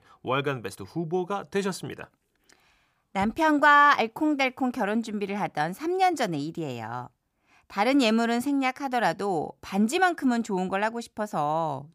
월간 베스트 후보가 되셨습니다. 남편과 알콩달콩 결혼 준비를 하던 3년 전의 일이에요. 다른 예물은 생략하더라도 반지만큼은 좋은 걸 하고 싶어서